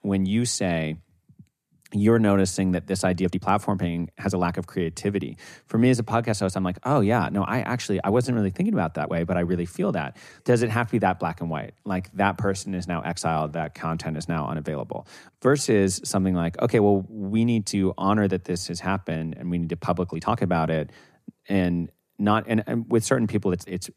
when you say, you're noticing that this idea of deplatforming has a lack of creativity. For me as a podcast host I'm like, "Oh yeah, no, I actually I wasn't really thinking about it that way, but I really feel that. Does it have to be that black and white? Like that person is now exiled, that content is now unavailable versus something like, "Okay, well we need to honor that this has happened and we need to publicly talk about it and not and with certain people it's it's